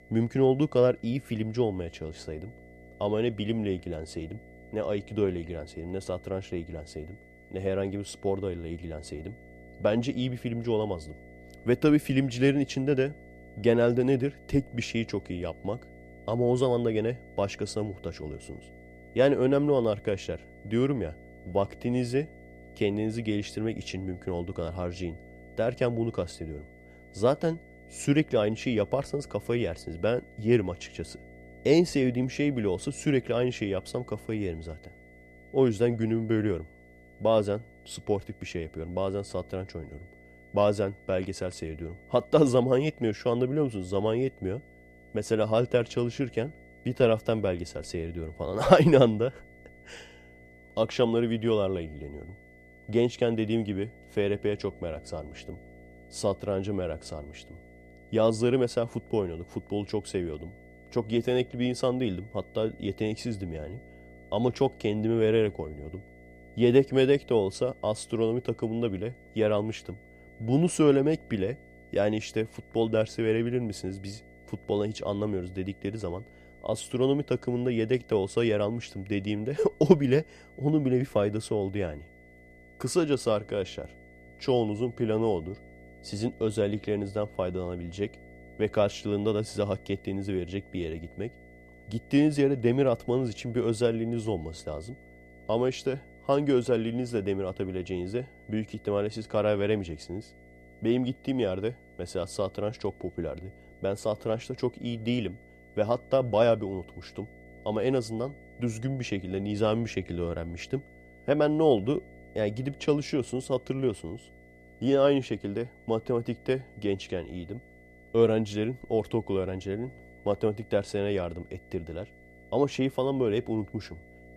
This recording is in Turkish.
Mümkün olduğu kadar iyi filmci olmaya çalışsaydım ama ne bilimle ilgilenseydim, ne Aikido'yla ilgilenseydim, ne satrançla ilgilenseydim, ne herhangi bir spor dalıyla ilgilenseydim, bence iyi bir filmci olamazdım. Ve tabii filmcilerin içinde de genelde nedir? Tek bir şeyi çok iyi yapmak ama o zaman da gene başkasına muhtaç oluyorsunuz. Yani önemli olan arkadaşlar diyorum ya vaktinizi kendinizi geliştirmek için mümkün olduğu kadar harcayın derken bunu kastediyorum. Zaten sürekli aynı şeyi yaparsanız kafayı yersiniz. Ben yerim açıkçası. En sevdiğim şey bile olsa sürekli aynı şeyi yapsam kafayı yerim zaten. O yüzden günümü bölüyorum. Bazen sportif bir şey yapıyorum. Bazen satranç oynuyorum. Bazen belgesel seyrediyorum. Hatta zaman yetmiyor. Şu anda biliyor musunuz? Zaman yetmiyor. Mesela halter çalışırken bir taraftan belgesel seyrediyorum falan aynı anda. Akşamları videolarla ilgileniyorum. Gençken dediğim gibi FRP'ye çok merak sarmıştım. Satranca merak sarmıştım. Yazları mesela futbol oynadık. Futbolu çok seviyordum. Çok yetenekli bir insan değildim. Hatta yeteneksizdim yani. Ama çok kendimi vererek oynuyordum. Yedek medek de olsa astronomi takımında bile yer almıştım. Bunu söylemek bile yani işte futbol dersi verebilir misiniz biz futbola hiç anlamıyoruz dedikleri zaman astronomi takımında yedek de olsa yer almıştım dediğimde o bile onun bile bir faydası oldu yani. Kısacası arkadaşlar çoğunuzun planı odur. Sizin özelliklerinizden faydalanabilecek ve karşılığında da size hak ettiğinizi verecek bir yere gitmek. Gittiğiniz yere demir atmanız için bir özelliğiniz olması lazım. Ama işte hangi özelliğinizle demir atabileceğinize büyük ihtimalle siz karar veremeyeceksiniz. Benim gittiğim yerde mesela satranç çok popülerdi. Ben satrançta çok iyi değilim ve hatta bayağı bir unutmuştum. Ama en azından düzgün bir şekilde, nizami bir şekilde öğrenmiştim. Hemen ne oldu? Yani gidip çalışıyorsunuz, hatırlıyorsunuz. Yine aynı şekilde matematikte gençken iyiydim. Öğrencilerin, ortaokul öğrencilerin matematik derslerine yardım ettirdiler. Ama şeyi falan böyle hep unutmuşum.